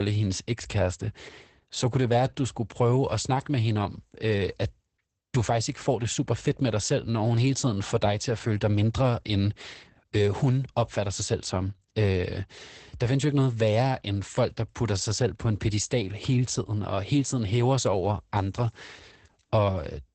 hendes ekskæreste, så kunne det være, at du skulle prøve at snakke med hende om, øh, at du faktisk ikke får det super fedt med dig selv, når hun hele tiden får dig til at føle dig mindre, end øh, hun opfatter sig selv som. Der findes jo ikke noget værre end folk, der putter sig selv på en pedestal hele tiden Og hele tiden hæver sig over andre Og